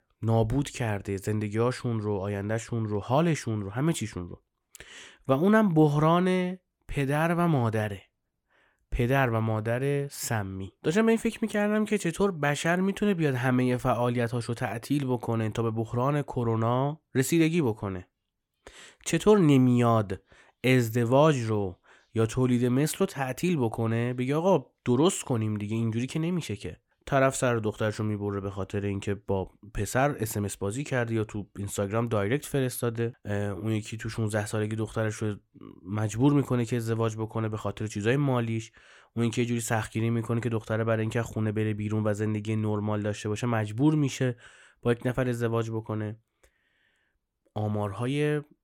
نابود کرده زندگیهاشون رو آیندهشون رو حالشون رو همه چیشون رو و اونم بحران پدر و مادره پدر و مادر سمی داشتم به این فکر میکردم که چطور بشر میتونه بیاد همه فعالیتاش رو تعطیل بکنه تا به بحران کرونا رسیدگی بکنه چطور نمیاد ازدواج رو یا تولید مثل رو تعطیل بکنه بگه آقا درست کنیم دیگه اینجوری که نمیشه که طرف سر دخترشو میبره به خاطر اینکه با پسر اس بازی کرد یا تو اینستاگرام دایرکت فرستاده اون یکی تو 16 سالگی دخترشو مجبور میکنه که ازدواج بکنه به خاطر چیزای مالیش اون یکی جوری سختگیری میکنه که دختره برای اینکه خونه بره بیرون و زندگی نرمال داشته باشه مجبور میشه با یک نفر ازدواج بکنه آمارهای